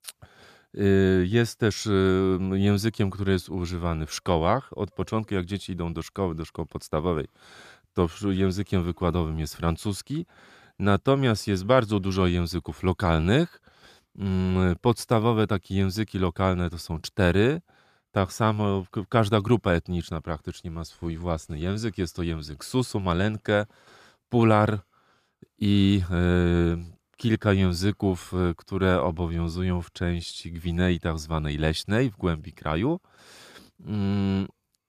Jest też językiem, który jest używany w szkołach. Od początku, jak dzieci idą do szkoły, do szkoły podstawowej, to językiem wykładowym jest francuski. Natomiast jest bardzo dużo języków lokalnych. Podstawowe takie języki lokalne to są cztery. Tak samo każda grupa etniczna praktycznie ma swój własny język. Jest to język susu, malenkę, pular i y, kilka języków, które obowiązują w części Gwinei, tak zwanej leśnej, w głębi kraju. Y,